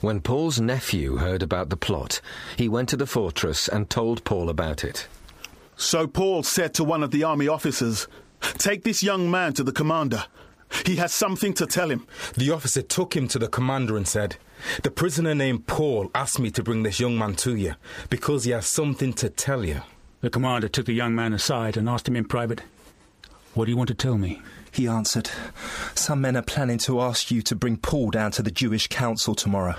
When Paul's nephew heard about the plot, he went to the fortress and told Paul about it. So Paul said to one of the army officers, Take this young man to the commander. He has something to tell him. The officer took him to the commander and said, The prisoner named Paul asked me to bring this young man to you because he has something to tell you. The commander took the young man aside and asked him in private, What do you want to tell me? He answered, Some men are planning to ask you to bring Paul down to the Jewish council tomorrow.